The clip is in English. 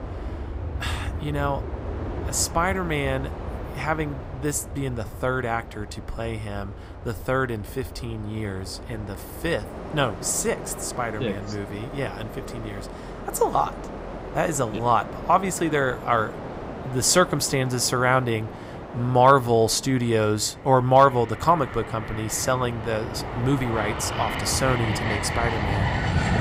you know, a Spider-Man having this being the third actor to play him, the third in 15 years, and the fifth. No, sixth Spider Man Six. movie. Yeah, in 15 years. That's a lot. That is a yeah. lot. But obviously, there are the circumstances surrounding Marvel Studios or Marvel, the comic book company, selling the movie rights off to Sony to make Spider Man.